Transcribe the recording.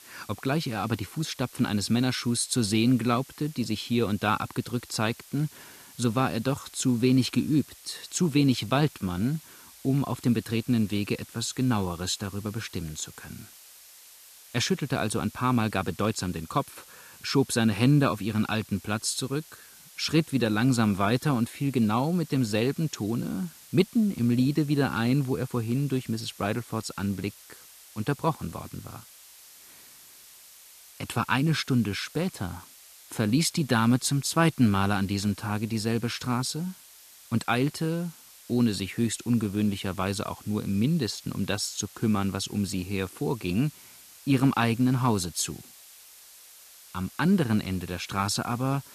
obgleich er aber die fußstapfen eines männerschuhs zu sehen glaubte die sich hier und da abgedrückt zeigten so war er doch zu wenig geübt zu wenig waldmann um auf dem betretenen wege etwas genaueres darüber bestimmen zu können er schüttelte also ein paar Mal gar bedeutsam den kopf schob seine hände auf ihren alten platz zurück schritt wieder langsam weiter und fiel genau mit demselben tone mitten im liede wieder ein wo er vorhin durch mrs bridlefords anblick unterbrochen worden war etwa eine stunde später verließ die dame zum zweiten male an diesem tage dieselbe straße und eilte ohne sich höchst ungewöhnlicherweise auch nur im mindesten um das zu kümmern was um sie her hervorging ihrem eigenen hause zu am anderen ende der straße aber